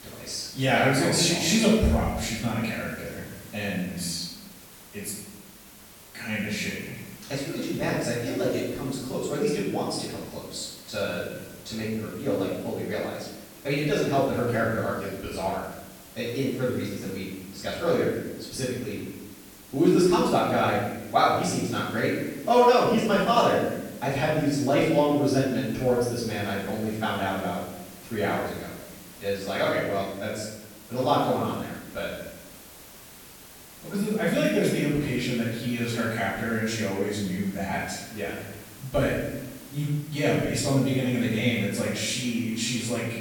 device. Yeah, I like, was. She, she's a prop. She's not a character, and it's kind of shitty. It's really too bad because I feel like it comes close, or at least it wants to come close to to making her feel like fully realized. I mean, it doesn't help that her character arc is bizarre, in for the reasons that we discussed earlier. Specifically, who is this Comstock guy? Wow, he seems not great. Oh no, he's my father. I've had these lifelong resentment towards this man. I'd only found out about three hours ago. Is like okay, well, that's there's a lot going on there, but because well, I feel like there's the implication that he is her captor and she always knew that. Yeah, but you yeah, based on the beginning of the game, it's like she she's like